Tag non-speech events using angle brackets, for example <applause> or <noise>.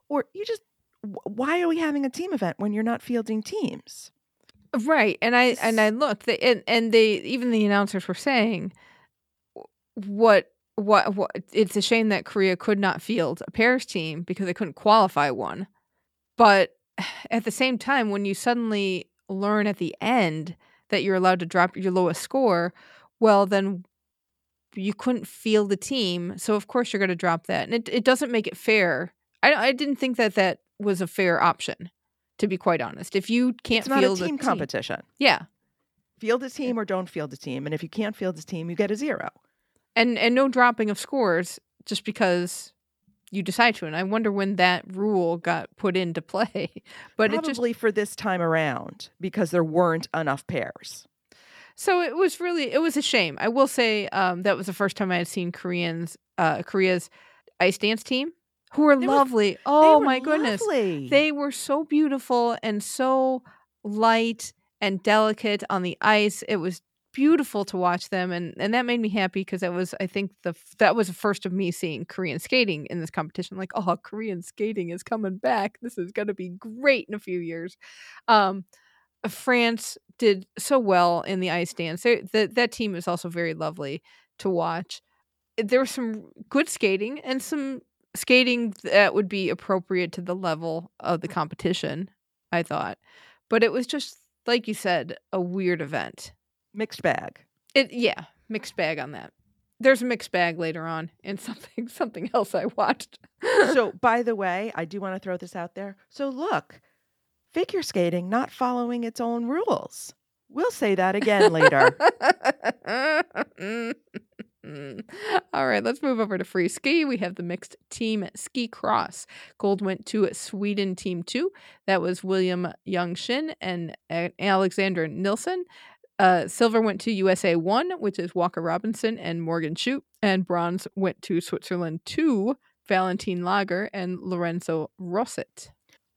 Or you just why are we having a team event when you're not fielding teams, right? And I and I looked and and they even the announcers were saying, what what what? It's a shame that Korea could not field a pairs team because they couldn't qualify one. But at the same time, when you suddenly learn at the end that you're allowed to drop your lowest score, well then you couldn't feel the team so of course you're going to drop that and it, it doesn't make it fair I, I didn't think that that was a fair option to be quite honest if you can't it's not feel a team, the team. competition yeah feel the team it, or don't feel the team and if you can't feel the team you get a zero and and no dropping of scores just because you decide to and i wonder when that rule got put into play <laughs> but it's just for this time around because there weren't enough pairs so it was really it was a shame. I will say um, that was the first time I had seen Koreans, uh, Korea's ice dance team, who are lovely. were, oh, were lovely. Oh my goodness, they were so beautiful and so light and delicate on the ice. It was beautiful to watch them, and and that made me happy because that was I think the that was the first of me seeing Korean skating in this competition. Like oh, Korean skating is coming back. This is gonna be great in a few years. Um, France did so well in the ice dance. They, the, that team is also very lovely to watch. There was some good skating and some skating that would be appropriate to the level of the competition, I thought. But it was just, like you said, a weird event. Mixed bag. It, yeah, mixed bag on that. There's a mixed bag later on in something, something else I watched. <laughs> so, by the way, I do want to throw this out there. So, look. Figure skating not following its own rules. We'll say that again later. <laughs> All right, let's move over to free ski. We have the mixed team ski cross. Gold went to Sweden team two. That was William Youngshin and Alexander Nilsson. Uh, silver went to USA one, which is Walker Robinson and Morgan Chute. And bronze went to Switzerland two, Valentine Lager and Lorenzo Rosset.